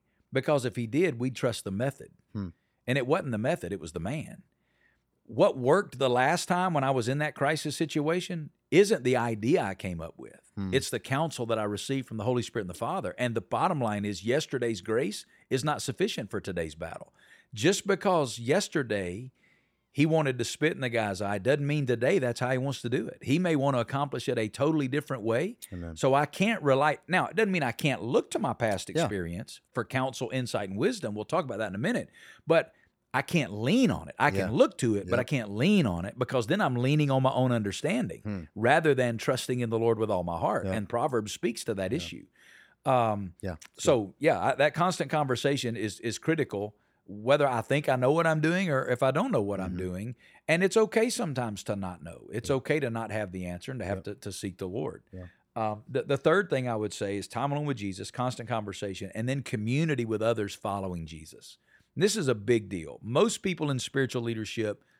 Because if he did, we'd trust the method. Mm. And it wasn't the method; it was the man. What worked the last time when I was in that crisis situation? isn't the idea i came up with hmm. it's the counsel that i received from the holy spirit and the father and the bottom line is yesterday's grace is not sufficient for today's battle just because yesterday he wanted to spit in the guy's eye doesn't mean today that's how he wants to do it he may want to accomplish it a totally different way Amen. so i can't rely now it doesn't mean i can't look to my past experience yeah. for counsel insight and wisdom we'll talk about that in a minute but I can't lean on it. I can yeah. look to it, yeah. but I can't lean on it because then I'm leaning on my own understanding hmm. rather than trusting in the Lord with all my heart. Yeah. And Proverbs speaks to that yeah. issue. Um, yeah. Yeah. So, yeah, I, that constant conversation is, is critical, whether I think I know what I'm doing or if I don't know what mm-hmm. I'm doing. And it's okay sometimes to not know, it's yeah. okay to not have the answer and to have yeah. to, to seek the Lord. Yeah. Uh, the, the third thing I would say is time alone with Jesus, constant conversation, and then community with others following Jesus. This is a big deal. Most people in spiritual leadership